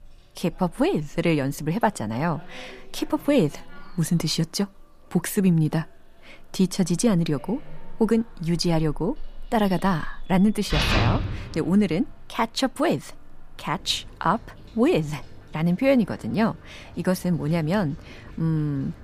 keep up with를 연습을 해봤잖아요. keep up with, 무슨 뜻이었죠? 복습입니다. 뒤처지지 않으려고 혹은 유지하려고 따라가다 라는 뜻이었어요. 네, 오늘은 catch up with, catch up with 라는 표현이거든요. 이것은 뭐냐면, 음,